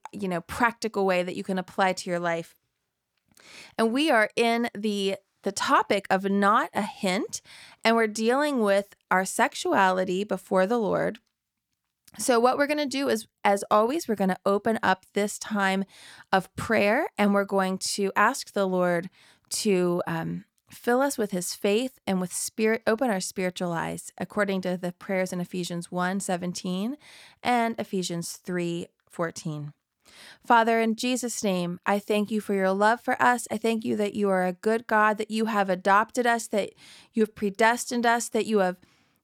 you know, practical way that you can apply to your life. And we are in the the topic of not a hint and we're dealing with our sexuality before the Lord. So what we're gonna do is as always, we're gonna open up this time of prayer, and we're going to ask the Lord to um, fill us with his faith and with spirit, open our spiritual eyes according to the prayers in Ephesians 1, 17, and Ephesians 3, 14. Father, in Jesus' name, I thank you for your love for us. I thank you that you are a good God, that you have adopted us, that you have predestined us, that you have